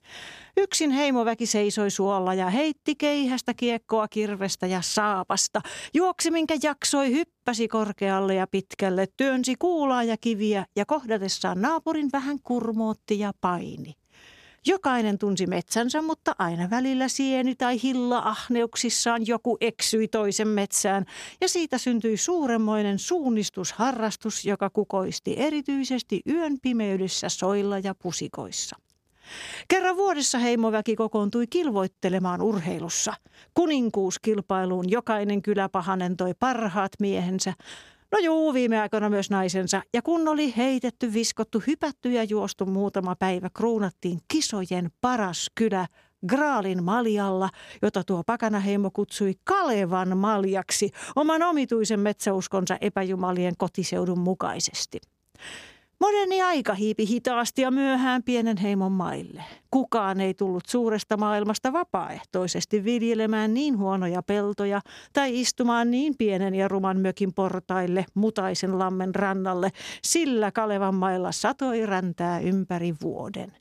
Yksin heimoväki seisoi suolla ja heitti keihästä kiekkoa kirvestä ja saapasta. Juoksi minkä jaksoi, hyppäsi korkealle ja pitkälle, työnsi kuulaa ja kiviä ja kohdatessaan naapurin vähän kurmootti ja paini. Jokainen tunsi metsänsä, mutta aina välillä sieni tai hilla ahneuksissaan joku eksyi toisen metsään. Ja siitä syntyi suuremmoinen suunnistusharrastus, joka kukoisti erityisesti yön pimeydessä soilla ja pusikoissa. Kerran vuodessa heimoväki kokoontui kilvoittelemaan urheilussa. Kuninkuuskilpailuun jokainen kyläpahanen toi parhaat miehensä. No juu, viime aikoina myös naisensa. Ja kun oli heitetty, viskottu, hypätty ja juostu muutama päivä, kruunattiin kisojen paras kylä Graalin maljalla, jota tuo pakanaheimo kutsui Kalevan maljaksi oman omituisen metsäuskonsa epäjumalien kotiseudun mukaisesti. Modeni aika hiipi hitaasti ja myöhään pienen heimon maille. Kukaan ei tullut suuresta maailmasta vapaaehtoisesti viljelemään niin huonoja peltoja tai istumaan niin pienen ja ruman mökin portaille mutaisen lammen rannalle, sillä Kalevan mailla satoi räntää ympäri vuoden.